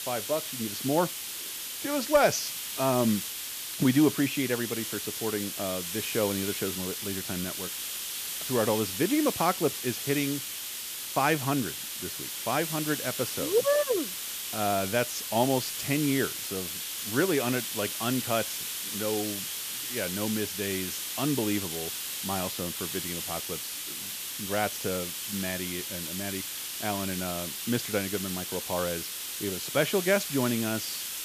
five bucks. You can give us more. Give us less. Um, we do appreciate everybody for supporting uh, this show and the other shows in the LaserTime Network throughout all this. Vigium Apocalypse is hitting 500 this week. 500 episodes. Yeah. Uh, that's almost ten years of really un, like uncut, no, yeah, no missed days. Unbelievable milestone for Vigilant Apocalypse*. Congrats to Maddie and uh, Maddie Allen and uh, Mr. Danny Goodman, Michael Parez. We have a special guest joining us